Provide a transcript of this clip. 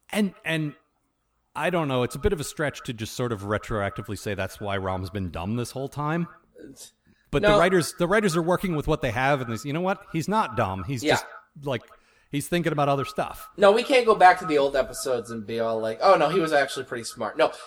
And and I don't know, it's a bit of a stretch to just sort of retroactively say that's why Rom's been dumb this whole time. But no. the writers the writers are working with what they have and they say, you know what? He's not dumb. He's yeah. just like he's thinking about other stuff. No, we can't go back to the old episodes and be all like, oh no, he was actually pretty smart. No.